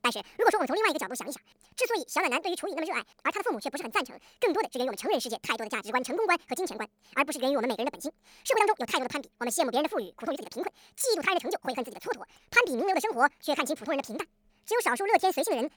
但是，如果说我们从另外一个角度想一想，之所以小暖男对于厨艺那么热爱，而他的父母却不是很赞成，更多的是源于我们成人世界太多的价值观、成功观和金钱观，而不是源于我们每个人的本心。社会当中有太多的攀比，我们羡慕别人的富裕，苦痛于自己的贫困，嫉妒他人的成就，悔恨自己的蹉跎，攀比名流的生活，却看清普通人的平淡。只有少数乐天随性的人